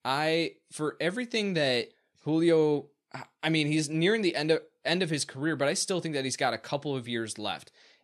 I for everything that Julio I mean, he's nearing the end of end of his career, but I still think that he's got a couple of years left.